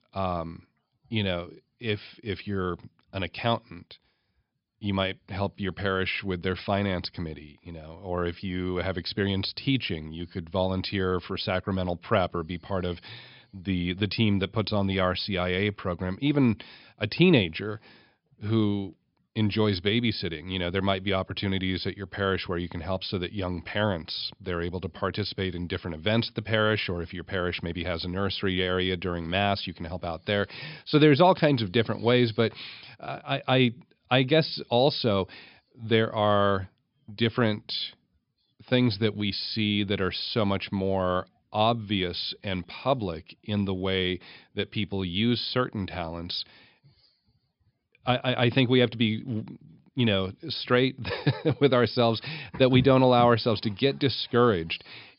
um, you know, if if you're an accountant, you might help your parish with their finance committee, you know, or if you have experience teaching, you could volunteer for sacramental prep or be part of. The, the team that puts on the RCIA program, even a teenager who enjoys babysitting, you know, there might be opportunities at your parish where you can help so that young parents they're able to participate in different events at the parish, or if your parish maybe has a nursery area during mass, you can help out there. So there's all kinds of different ways, but I I, I guess also there are different things that we see that are so much more. Obvious and public in the way that people use certain talents. I, I, I think we have to be, you know, straight with ourselves that we don't allow ourselves to get discouraged